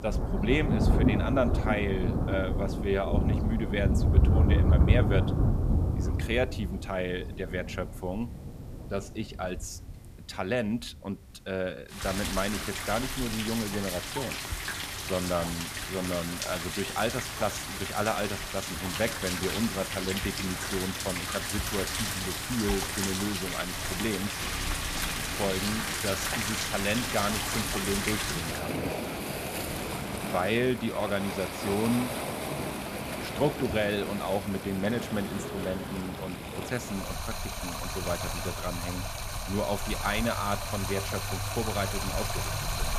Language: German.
das Problem ist für den anderen Teil, äh, was wir ja auch nicht müde werden zu betonen, der immer mehr wird diesen kreativen Teil der Wertschöpfung, dass ich als Talent und äh, damit meine ich jetzt gar nicht nur die junge Generation, sondern sondern also durch Altersklassen durch alle Altersklassen hinweg, wenn wir unserer Talentdefinition von ich habe situativen Gefühl für eine Lösung eines Problems folgen, dass dieses Talent gar nicht zum Problem durchdringen kann, weil die Organisation strukturell und auch mit den Managementinstrumenten und Prozessen und Praktiken und so weiter, die da dran hängen, nur auf die eine Art von Wertschöpfung vorbereitet und ausgerichtet sind.